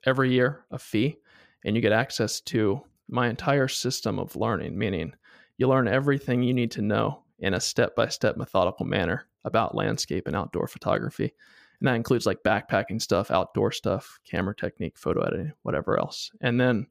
every year a fee, and you get access to my entire system of learning, meaning you learn everything you need to know. In a step by step methodical manner about landscape and outdoor photography. And that includes like backpacking stuff, outdoor stuff, camera technique, photo editing, whatever else. And then